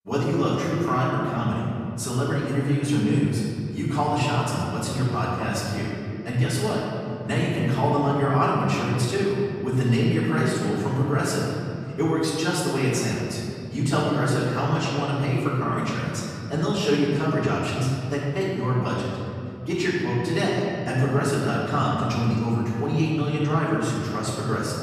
Whether you love true crime or comedy, celebrity interviews or news, you call the shots on what's in your podcast queue. And guess what? Now you can call them on your auto insurance too with the Name Your Price tool from Progressive. It works just the way it sounds. You tell Progressive how much you want to pay for car insurance, and they'll show you coverage options that fit your budget. Get your quote today at progressive.com to join the over 28 million drivers who trust